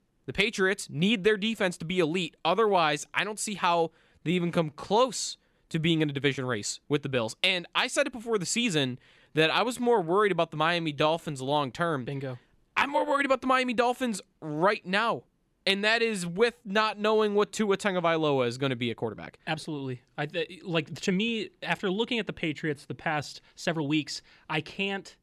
the Patriots need their defense to be elite otherwise I don't see how they even come close to being in a division race with the Bills. And I said it before the season that I was more worried about the Miami Dolphins long term. Bingo. I'm more worried about the Miami Dolphins right now and that is with not knowing what Tua to Tagovailoa is going to be a quarterback. Absolutely. I th- like to me after looking at the Patriots the past several weeks I can't